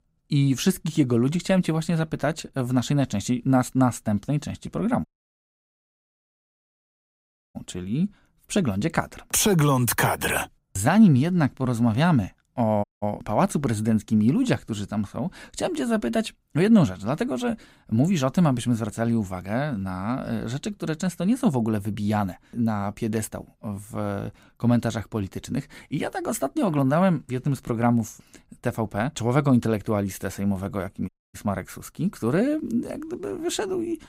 i wszystkich jego ludzi chciałem Cię właśnie zapytać w naszej najczęściej, nas, następnej części programu, czyli w przeglądzie kadr. Przegląd kadr. Zanim jednak porozmawiamy. O pałacu prezydenckim i ludziach, którzy tam są, chciałem Cię zapytać o jedną rzecz. Dlatego, że mówisz o tym, abyśmy zwracali uwagę na rzeczy, które często nie są w ogóle wybijane na piedestał w komentarzach politycznych. I ja tak ostatnio oglądałem w jednym z programów TVP czołowego intelektualistę sejmowego, jakim jest Marek Suski, który jak gdyby wyszedł i.